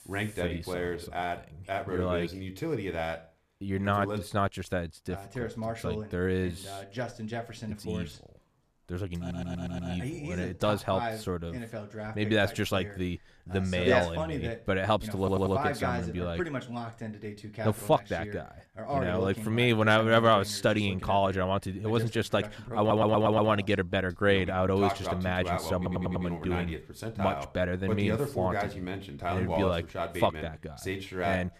face on something you're like you're not, it's not just that it's difficult. It's like, there is, it's evil. There's like an evil and it does help to sort of, maybe that's just like the, the male yeah. in me, but it helps to look at someone and be like, no, fuck that guy. You know, like for me, when I, whenever I was studying in college, and I wanted, to, it wasn't just like, I want to get a better grade. I would always just imagine someone doing much better than me and flaunting it. And it'd be like, fuck that guy. And